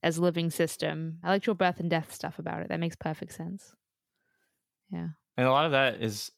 as a living system i like your birth and death stuff about it that makes perfect sense yeah and a lot of that is